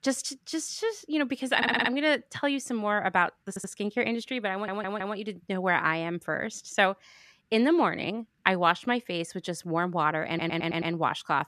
Just to, just just, you know, because I'm going to tell you some more about the skincare industry, but I want you to know where I am first. So in the morning, I wash my face with just warm water and